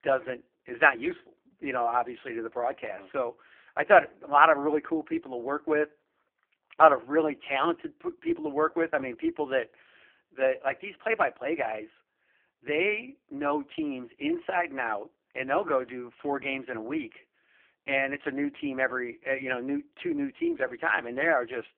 doesn't is not useful, you know, obviously to the broadcast. Mm-hmm. So, I thought a lot of really cool people to work with, a lot of really talented people to work with. I mean, people that that like these play-by-play guys. They know teams inside and out, and they'll go do four games in a week, and it's a new team every you know new two new teams every time, and they are just